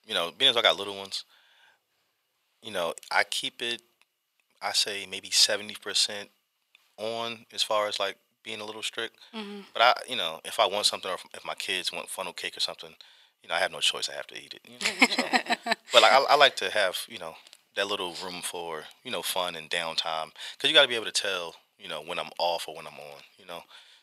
you know, being as I got little ones, you know, I keep it, I say maybe seventy percent on as far as like being a little strict, Mm -hmm. but I, you know, if I want something or if my kids want funnel cake or something. You know, I have no choice. I have to eat it. You know, so. but like, I like to have you know that little room for you know fun and downtime because you got to be able to tell you know when I'm off or when I'm on. You know,